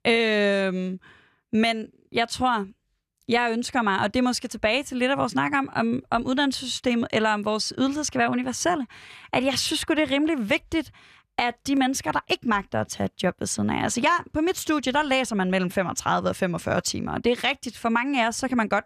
Øhm, men jeg tror, jeg ønsker mig, og det er måske tilbage til lidt af vores snak om, om, om uddannelsessystemet, eller om vores ydelser skal være universelle, at jeg synes at det er rimelig vigtigt, at de mennesker, der ikke magter at tage et job ved siden af. Altså jeg, på mit studie, der læser man mellem 35 og 45 timer. Og det er rigtigt. For mange af os, så kan man